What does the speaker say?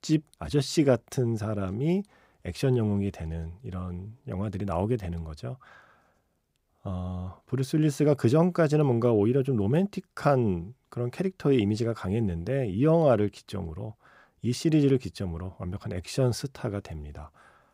아저씨 같은 사람이 액션 영웅이 되는 이런 영화들이 나오게 되는 거죠. 어, 브루슬리스가 그 전까지는 뭔가 오히려 좀 로맨틱한 그런 캐릭터의 이미지가 강했는데 이 영화를 기점으로 이 시리즈를 기점으로 완벽한 액션 스타가 됩니다.